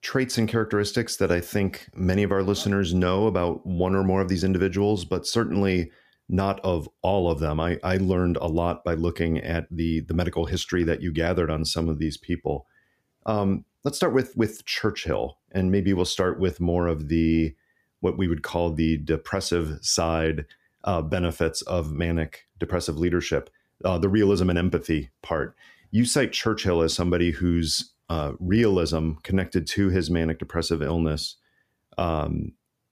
traits and characteristics that I think many of our listeners know about one or more of these individuals, but certainly not of all of them. I, I learned a lot by looking at the, the medical history that you gathered on some of these people. Um, let's start with with Churchill. And maybe we'll start with more of the what we would call the depressive side uh, benefits of manic depressive leadership, uh, the realism and empathy part. You cite Churchill as somebody whose uh, realism connected to his manic depressive illness um,